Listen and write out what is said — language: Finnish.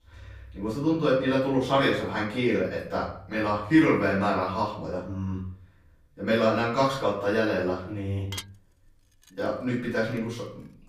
Niin musta tuntuu, että niillä on tullut sarjassa vähän kiire, että meillä on hirveä määrä hahmoja. Mm. Ja meillä on enää kaksi kautta jäljellä. Niin. Ja nyt pitäisi niin kuin,